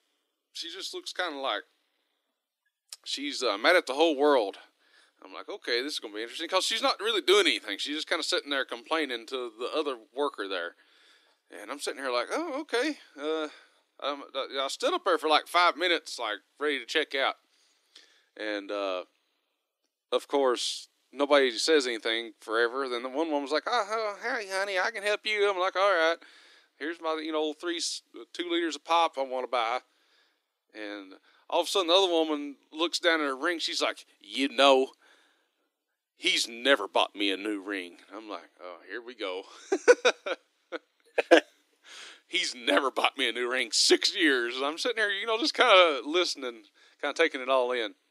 she just looks kind of like she's uh, mad at the whole world. I'm like, okay, this is gonna be interesting, cause she's not really doing anything. She's just kind of sitting there complaining to the other worker there. And I'm sitting here like, oh, okay. Uh, I I'm, I'm stood up there for like five minutes, like ready to check out. And uh, of course nobody says anything forever. Then the one woman's was like, oh, oh, Hey honey, I can help you. I'm like, all right, here's my, you know, three, two liters of pop. I want to buy. And all of a sudden, the other woman looks down at her ring. She's like, you know, he's never bought me a new ring. I'm like, Oh, here we go. he's never bought me a new ring six years. And I'm sitting here, you know, just kind of listening, kind of taking it all in.